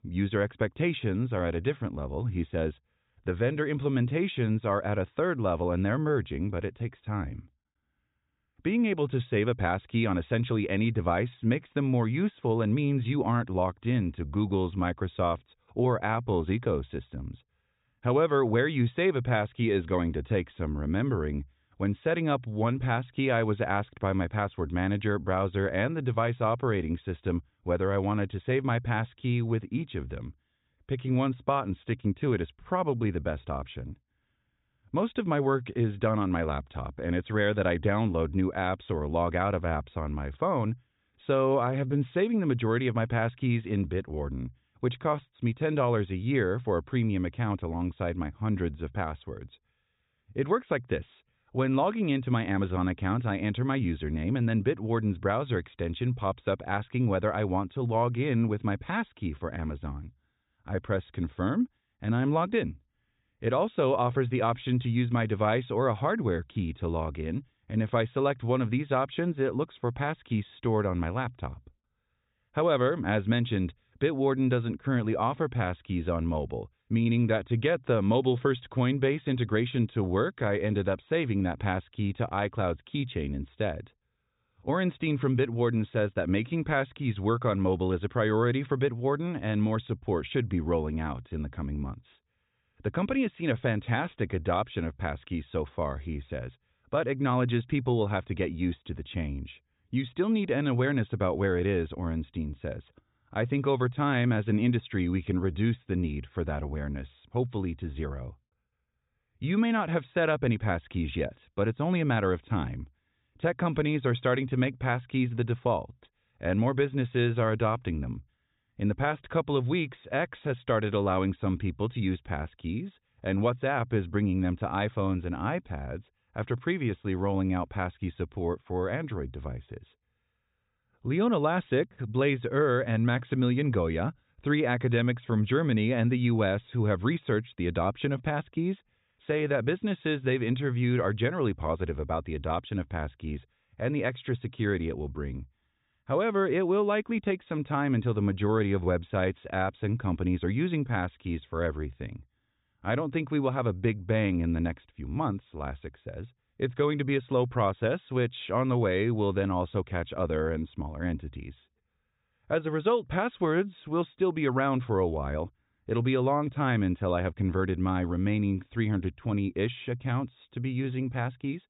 user expectations are at a different level, he says. The vendor implementations are at a third level and they're merging, but it takes time. Being able to save a passkey on essentially any device makes them more useful and means you aren't locked in to Google's, Microsoft's, or Apple's ecosystems. However, where you save a passkey is going to take some remembering. When setting up one passkey, I was asked by my password manager, browser, and the device operating system whether I wanted to save my passkey with each of them. Picking one spot and sticking to it is probably the best option. Most of my work is done on my laptop, and it's rare that I download new apps or log out of apps on my phone, so I have been saving the majority of my passkeys in Bitwarden, which costs me $10 a year for a premium account alongside my hundreds of passwords. It works like this. When logging into my Amazon account, I enter my username, and then Bitwarden's browser extension pops up asking whether I want to log in with my passkey for Amazon. I press Confirm, and I'm logged in. It also offers the option to use my device or a hardware key to log in, and if I select one of these options, it looks for passkeys stored on my laptop. However, as mentioned, Bitwarden doesn't currently offer passkeys on mobile, meaning that to get the mobile first Coinbase integration to work, I ended up saving that passkey to iCloud's keychain instead. Orenstein from Bitwarden says that making passkeys work on mobile is a priority for Bitwarden, and more support should be rolling out in the coming months. The company has seen a fantastic adoption of passkeys so far he says but acknowledges people will have to get used to the change you still need an awareness about where it is Orenstein says I think over time as an industry we can reduce the need for that awareness hopefully to zero You may not have set up any passkeys yet but it's only a matter of time tech companies are starting to make passkeys the default and more businesses are adopting them in the past couple of weeks, X has started allowing some people to use passkeys, and WhatsApp is bringing them to iPhones and iPads after previously rolling out passkey support for Android devices. Leona Lasik, Blaise Err, and Maximilian Goya, three academics from Germany and the US who have researched the adoption of passkeys, say that businesses they've interviewed are generally positive about the adoption of passkeys and the extra security it will bring. However, it will likely take some time until the majority of websites, apps, and companies are using passkeys for everything. I don't think we will have a big bang in the next few months, LASIK says. It's going to be a slow process, which on the way will then also catch other and smaller entities. As a result, passwords will still be around for a while. It'll be a long time until I have converted my remaining 320 ish accounts to be using passkeys.